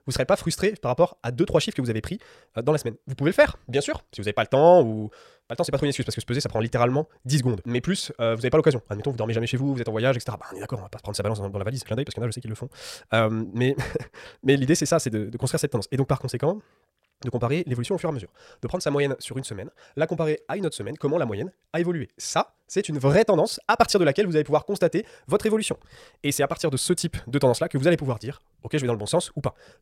vous ne serez pas frustré par rapport à 2-3 chiffres que vous avez pris dans la semaine. Vous pouvez le faire, bien sûr, si vous n'avez pas le temps ou. Pas le temps, c'est n'est pas trop une excuse parce que se peser, ça prend littéralement. 10 secondes, mais plus euh, vous n'avez pas l'occasion. Admettons, vous dormez jamais chez vous, vous êtes en voyage, etc. Bah, on est d'accord, on va pas prendre sa balance dans, dans la valise, clin d'œils, parce qu'il y en a, je sais, qu'ils le font. Euh, mais... mais l'idée, c'est ça, c'est de, de construire cette tendance. Et donc, par conséquent, de comparer l'évolution au fur et à mesure. De prendre sa moyenne sur une semaine, la comparer à une autre semaine, comment la moyenne a évolué. Ça, c'est une vraie tendance à partir de laquelle vous allez pouvoir constater votre évolution. Et c'est à partir de ce type de tendance-là que vous allez pouvoir dire, OK, je vais dans le bon sens ou pas.